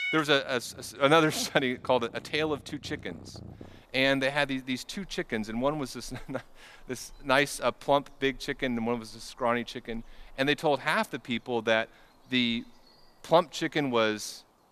there was a, a, a, another study called a tale of two chickens and they had these, these two chickens and one was this, this nice uh, plump big chicken and one was a scrawny chicken and they told half the people that the plump chicken was